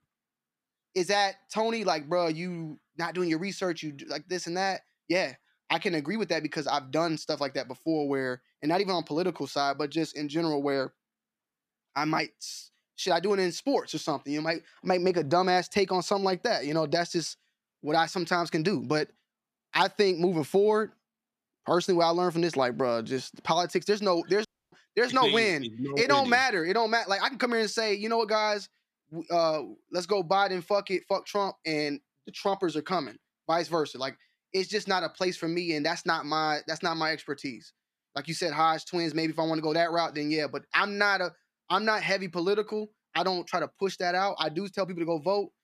is that Tony like, bro? You not doing your research? You do like this and that? Yeah, I can agree with that because I've done stuff like that before, where and not even on the political side, but just in general, where. I might should I do it in sports or something? You might I might make a dumbass take on something like that. You know that's just what I sometimes can do. But I think moving forward, personally, what I learned from this, like, bro, just politics. There's no, there's there's no I mean, win. There's no it don't, win don't matter. It don't matter. Like I can come here and say, you know what, guys, uh, let's go Biden. Fuck it. Fuck Trump. And the Trumpers are coming. Vice versa. Like it's just not a place for me, and that's not my that's not my expertise. Like you said, Hodge twins. Maybe if I want to go that route, then yeah. But I'm not a I'm not heavy political. I don't try to push that out. I do tell people to go vote,